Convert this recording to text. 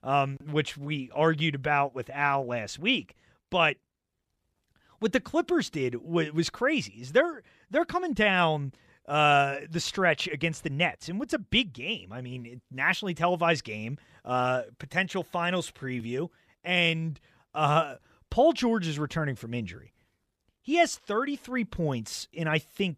um, which we argued about with Al last week. But what the Clippers did was crazy. Is they they're coming down. Uh, the stretch against the Nets. And what's a big game? I mean, nationally televised game, uh, potential finals preview. And uh, Paul George is returning from injury. He has 33 points in, I